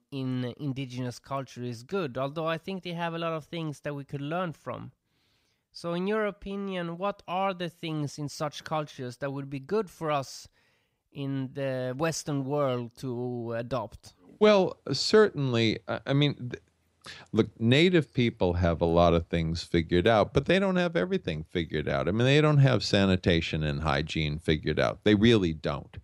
in indigenous culture is good, although I think they have a lot of things that we could learn from. So, in your opinion, what are the things in such cultures that would be good for us in the Western world to adopt? Well, certainly. I mean,. Th- Look, native people have a lot of things figured out, but they don't have everything figured out. I mean, they don't have sanitation and hygiene figured out. They really don't.